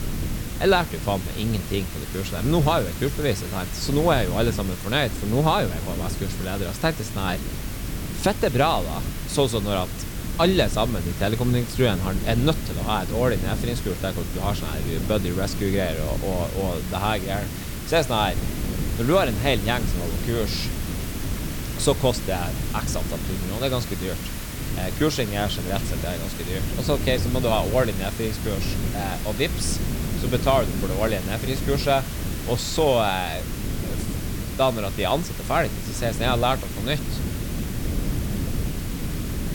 Jeg jeg jeg lærte jo jo jo jo faen meg ingenting på på det det det det kurset der. der Men nå har jeg sånn. så nå nå har har har har har kursbeviset, så Så Så så så er er er er er alle alle sammen sammen fornøyd, for nå har jeg HMS for HMS-kurs kurs, ledere. Så jeg sånn, her, bra, sånn sånn sånn sånn her, her her her, bra da, som som når når i er nødt til å ha ha et årlig årlig hvor du du du sånn Buddy Rescue-greier greier. og Og og det her så sånn her, når du har en gjeng som har på kurs, så koster x antall kroner, ganske ganske dyrt. dyrt. Kursing er generelt sett er dyrt. Også, okay, så må du ha årlig og VIPs, så betaler du for det årlige nedføringskurset. Og så, da når de ansatte er ferdige, så sier jeg sånn Jeg har lært dere noe nytt.